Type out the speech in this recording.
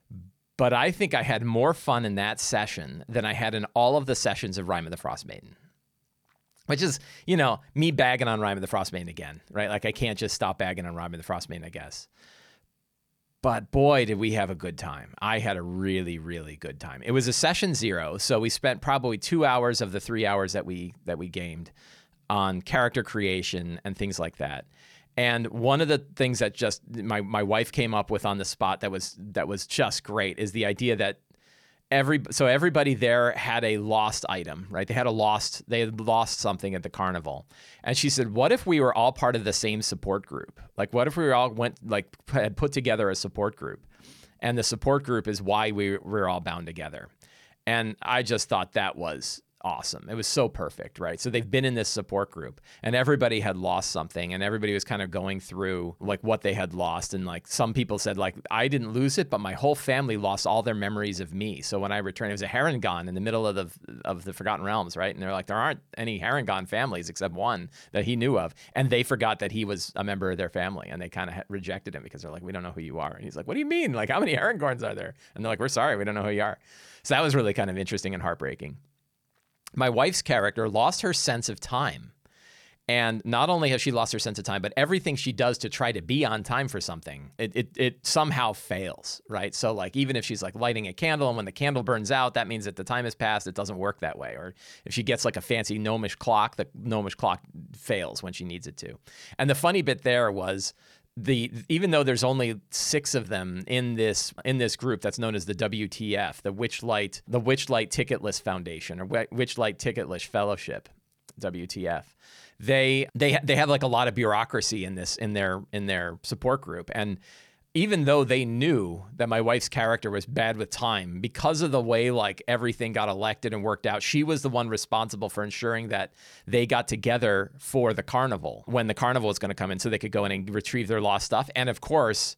But I think I had more fun in that session than I had in all of the sessions of Rhyme of the Frost Maiden. Which is, you know, me bagging on Rhyme of the Frost Maiden again, right? Like I can't just stop bagging on Rhyme of the Frost Maiden, I guess. But boy, did we have a good time. I had a really, really good time. It was a session zero, so we spent probably two hours of the three hours that we that we gamed. On character creation and things like that, and one of the things that just my my wife came up with on the spot that was that was just great is the idea that every so everybody there had a lost item, right? They had a lost, they had lost something at the carnival, and she said, "What if we were all part of the same support group? Like, what if we all went like had put together a support group, and the support group is why we we're all bound together?" And I just thought that was. Awesome. It was so perfect, right? So they've been in this support group and everybody had lost something and everybody was kind of going through like what they had lost. And like some people said, like, I didn't lose it, but my whole family lost all their memories of me. So when I returned, it was a Harringon in the middle of the of the Forgotten Realms, right? And they're like, There aren't any Herringon families except one that he knew of. And they forgot that he was a member of their family and they kinda rejected him because they're like, We don't know who you are. And he's like, What do you mean? Like, how many Harringorns are there? And they're like, We're sorry, we don't know who you are. So that was really kind of interesting and heartbreaking. My wife's character lost her sense of time, and not only has she lost her sense of time, but everything she does to try to be on time for something, it, it it somehow fails, right? So like even if she's like lighting a candle, and when the candle burns out, that means that the time has passed. It doesn't work that way. Or if she gets like a fancy gnomish clock, the gnomish clock fails when she needs it to. And the funny bit there was the even though there's only 6 of them in this in this group that's known as the WTF the witch light the witch light ticketless foundation or witch light ticketless fellowship WTF they they they have like a lot of bureaucracy in this in their in their support group and even though they knew that my wife's character was bad with time because of the way like everything got elected and worked out she was the one responsible for ensuring that they got together for the carnival when the carnival was going to come in so they could go in and retrieve their lost stuff and of course